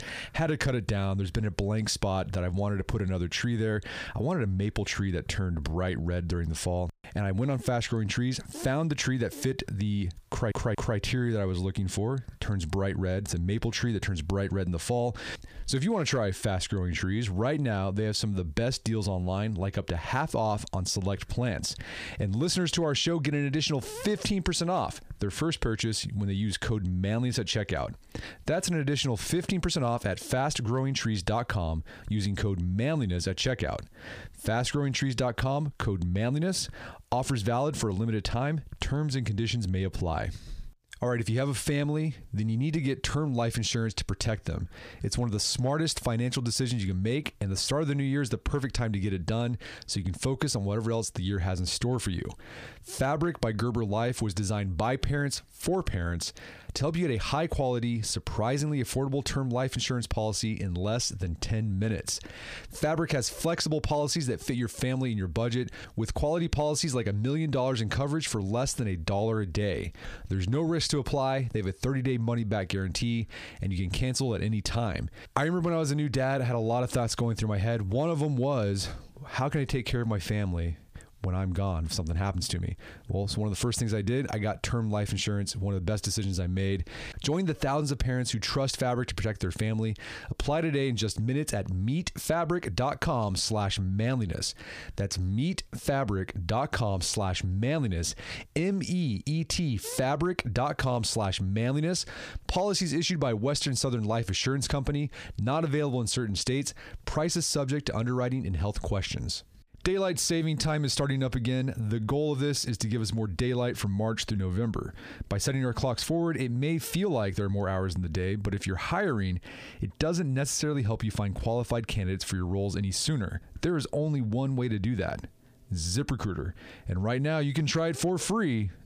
Had to cut it down. There's been a blank spot that I've wanted to put another tree there. I wanted a maple tree that turned bright red during the fall. And I went on fast growing trees, found the tree that fit the criteria that I was looking for, it turns bright red. It's a maple tree that turns bright red in the fall. So, if you want to try fast growing trees, right now they have some of the best deals online, like up to half off on select plants. And listeners to our show get an additional 15% off their first purchase when they use code manliness at checkout. That's an additional 15% off at fastgrowingtrees.com using code manliness at checkout. Fastgrowingtrees.com, code manliness. Offers valid for a limited time, terms and conditions may apply. All right, if you have a family, then you need to get term life insurance to protect them. It's one of the smartest financial decisions you can make, and the start of the new year is the perfect time to get it done so you can focus on whatever else the year has in store for you. Fabric by Gerber Life was designed by parents for parents to help you get a high quality, surprisingly affordable term life insurance policy in less than 10 minutes. Fabric has flexible policies that fit your family and your budget, with quality policies like a million dollars in coverage for less than a dollar a day. There's no risk to apply. They have a 30-day money-back guarantee, and you can cancel at any time. I remember when I was a new dad, I had a lot of thoughts going through my head. One of them was, how can I take care of my family when I'm gone, if something happens to me? Well, it's so one of the first things I did. I got term life insurance, one of the best decisions I made. Join the thousands of parents who trust Fabric to protect their family. Apply today in just minutes at meetfabric.com slash manliness. That's meetfabric.com slash manliness. M E E T fabric.com slash manliness. Policies issued by Western Southern Life Assurance Company, not available in certain states. Prices subject to underwriting and health questions. Daylight saving time is starting up again. The goal of this is to give us more daylight from March through November. By setting our clocks forward, it may feel like there are more hours in the day, but if you're hiring, it doesn't necessarily help you find qualified candidates for your roles any sooner there is only one way to do that ziprecruiter and right now you can try it for free